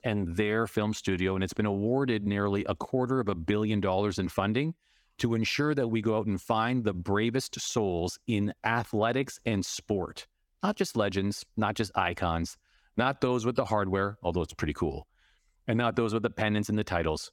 and their film studio. And it's been awarded nearly a quarter of a billion dollars in funding to ensure that we go out and find the bravest souls in athletics and sport, not just legends, not just icons, not those with the hardware, although it's pretty cool. And not those with the pennants and the titles,